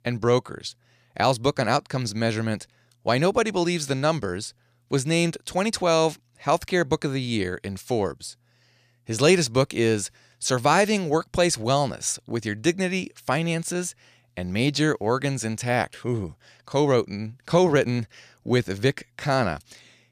and brokers. Al's book on outcomes measurement, Why Nobody Believes the Numbers, was named 2012 Healthcare Book of the Year in Forbes. His latest book is Surviving Workplace Wellness with Your Dignity, Finances, and Major Organs intact, co written with Vic Khanna.